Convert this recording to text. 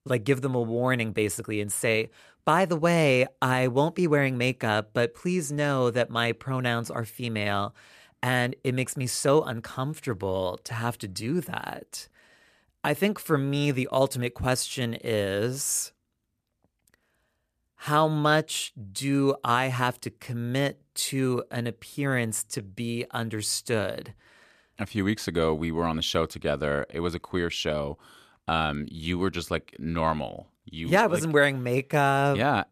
like give them a warning, basically, and say, by the way, I won't be wearing makeup, but please know that my pronouns are female. And it makes me so uncomfortable to have to do that. I think for me, the ultimate question is how much do I have to commit to an appearance to be understood? A few weeks ago, we were on the show together. It was a queer show. Um, you were just like normal. You, yeah, I like, wasn't wearing makeup. Yeah.